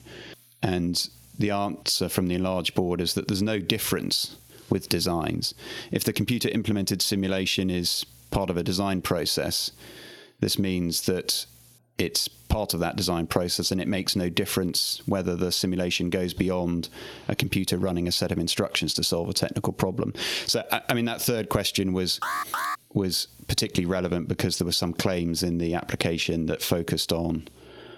And the answer from the enlarged board is that there's no difference with designs if the computer implemented simulation is part of a design process. This means that it's part of that design process and it makes no difference whether the simulation goes beyond a computer running a set of instructions to solve a technical problem so i mean that third question was was particularly relevant because there were some claims in the application that focused on